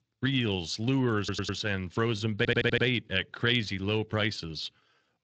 reels, lures, and frozen bait at crazy low prices.